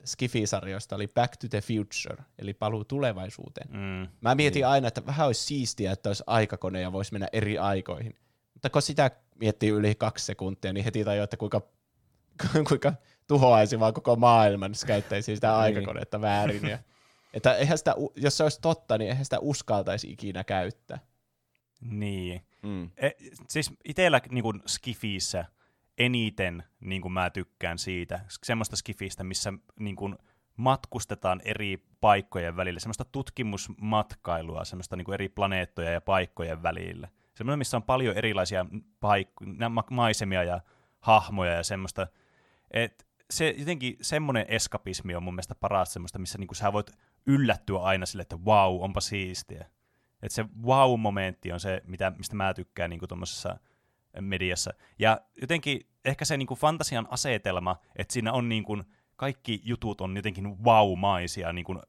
Skifi-sarjoista oli Back to the Future, eli paluu tulevaisuuteen. Mm. Mä mietin niin. aina, että vähän olisi siistiä, että olisi aikakone ja voisi mennä eri aikoihin. Mutta kun sitä miettii yli kaksi sekuntia, niin heti tajuu, että kuinka, kuinka tuhoaisi vaan koko maailman, jos käyttäisi sitä aikakonetta väärin. Että eihän sitä, jos se olisi totta, niin eihän sitä uskaltaisi ikinä käyttää. Niin. Mm. E, siis Itselläni niin Skifissä eniten niin kuin mä tykkään siitä, sellaista Skifistä, missä niin kuin matkustetaan eri paikkojen välillä, semmoista tutkimusmatkailua semmoista niin kuin eri planeettoja ja paikkojen välillä. Semmoinen, missä on paljon erilaisia maisemia ja hahmoja ja semmoista. et se jotenkin semmoinen eskapismi on mun mielestä paras semmoista, missä niin kuin, sä voit yllättyä aina sille, että vau, wow, onpa siistiä. Että se vau-momentti on se, mitä, mistä mä tykkään niin tuommoisessa mediassa. Ja jotenkin ehkä se niin kuin, fantasian asetelma, että siinä on niin kuin, kaikki jutut on jotenkin vau-maisia, niin